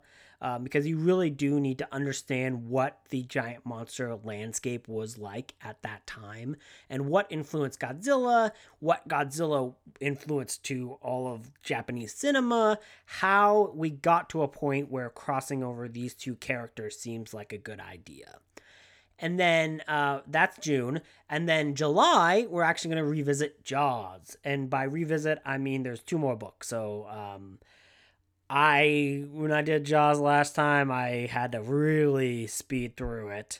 Um, because you really do need to understand what the giant monster landscape was like at that time and what influenced Godzilla, what Godzilla influenced to all of Japanese cinema, how we got to a point where crossing over these two characters seems like a good idea. And then uh, that's June. And then July, we're actually going to revisit Jaws. And by revisit, I mean there's two more books. So. Um, I when I did Jaws last time, I had to really speed through it.